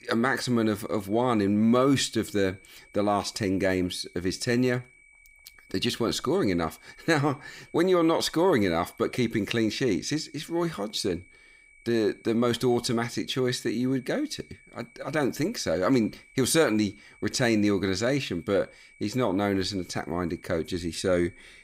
a maximum of, of one in most of the the last 10 games of his tenure. They just weren't scoring enough. Now, when you're not scoring enough but keeping clean sheets, is, is Roy Hodgson the, the most automatic choice that you would go to? I, I don't think so. I mean, he'll certainly retain the organisation, but he's not known as an attack minded coach, is he? So.